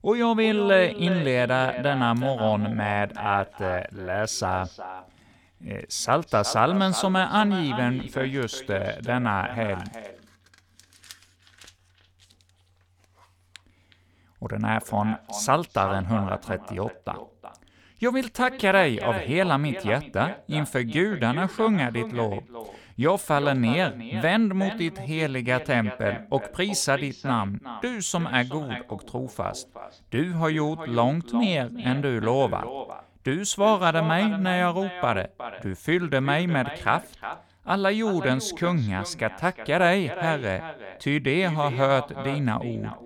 Och jag vill inleda denna morgon med att läsa salmen som är angiven för just denna helg. och den är från Saltaren 138. Jag vill tacka dig av hela mitt hjärta inför gudarna sjunga ditt lov. Jag faller ner, vänd mot ditt heliga tempel och prisa ditt namn, du som är god och trofast. Du har gjort långt mer än du lovat. Du svarade mig när jag ropade, du fyllde mig med kraft. Alla jordens kungar ska tacka dig, Herre, ty det har hört dina ord